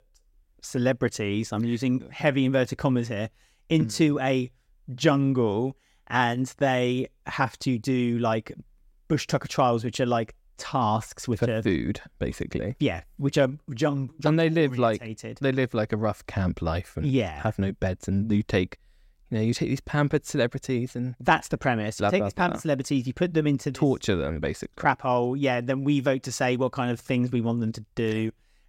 celebrities. I'm using heavy inverted commas here into mm. a jungle, and they have to do like bush trucker trials, which are like tasks with food, basically. Yeah, which are jungle, jung- and they live orientated. like they live like a rough camp life, and yeah. have no beds, and you take. Yeah, you, know, you take these pampered celebrities, and that's the premise. You blah, take blah, these pampered blah. celebrities, you put them into torture them, basically crap hole. Yeah, then we vote to say what kind of things we want them to do,